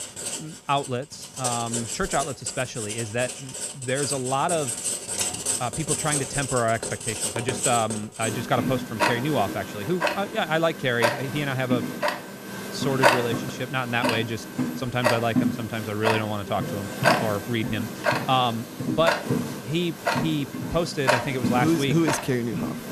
outlets um, church outlets especially is that there's a lot of uh, people trying to temper our expectations i just um i just got a post from carrie newoff actually who uh, yeah i like carrie he and i have a sordid relationship not in that way just sometimes i like him sometimes i really don't want to talk to him or read him um but he he posted i think it was last Who's, week who is kerry newhoff